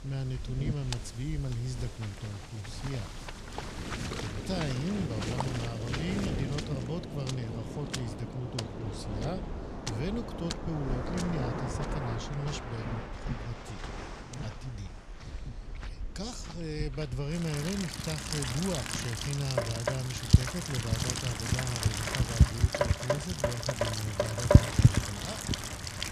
מהנתונים המצביעים על הזדקנות האוכלוסייה. בינתיים, בעולם המערבי, מדינות רבות כבר נערכות להזדקנות האוכלוסייה, ונוקטות פעולות למניעת הסכנה של משבר חברתי עתידי. כך בדברים האלה נפתח דוח שהכינה הוועדה המשותפת לוועדת העבודה, הרווחה והבריאות של הכנסת ביחד עם ועדת הכלכלה.